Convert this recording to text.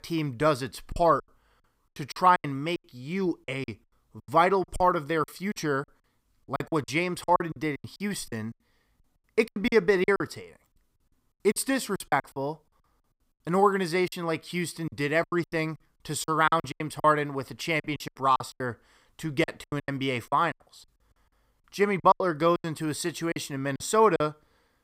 team does its part to try and make you a vital part of their future like what James Harden did in Houston, it could be a bit irritating. It's disrespectful. An organization like Houston did everything to surround James Harden with a championship roster to get to an NBA finals. Jimmy Butler goes into a situation in Minnesota